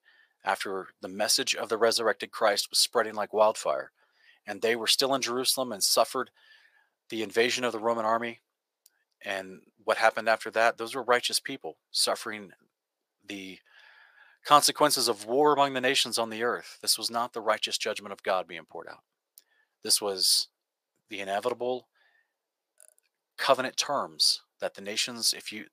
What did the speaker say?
after the message of the resurrected Christ was spreading like wildfire, and they were still in Jerusalem and suffered the invasion of the Roman army. And what happened after that, those were righteous people suffering the consequences of war among the nations on the earth. This was not the righteous judgment of God being poured out, this was the inevitable covenant terms. That the nations, if you